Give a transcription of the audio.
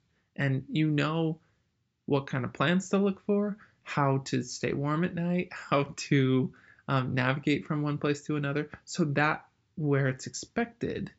and you know what kind of plants to look for, how to stay warm at night, how to. Um, navigate from one place to another. So that, where it's expected,